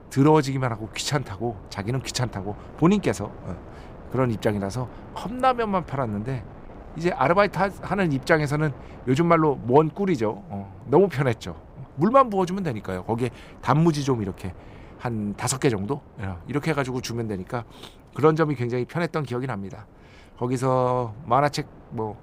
더러워지기만 하고 귀찮다고, 자기는 귀찮다고, 본인께서, 어. 그런 입장이라서 컵라면만 팔았는데 이제 아르바이트하는 입장에서는 요즘 말로 뭔 꿀이죠 어, 너무 편했죠 물만 부어주면 되니까요 거기에 단무지 좀 이렇게 한 다섯 개 정도 이렇게 해가지고 주면 되니까 그런 점이 굉장히 편했던 기억이 납니다 거기서 만화책 뭐